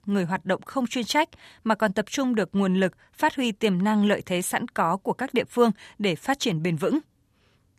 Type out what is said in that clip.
người hoạt động không chuyên trách mà còn tập trung được nguồn lực, phát huy tiềm năng lợi thế sẵn có của các địa phương để phát triển bền vững.